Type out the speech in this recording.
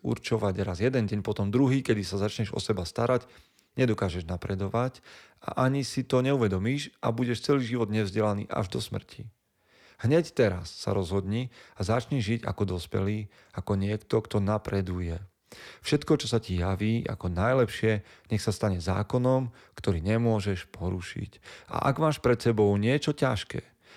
určovať raz jeden deň, potom druhý, kedy sa začneš o seba starať, nedokážeš napredovať a ani si to neuvedomíš a budeš celý život nevzdelaný až do smrti. Hneď teraz sa rozhodni a začni žiť ako dospelý, ako niekto, kto napreduje. Všetko, čo sa ti javí ako najlepšie, nech sa stane zákonom, ktorý nemôžeš porušiť. A ak máš pred sebou niečo ťažké,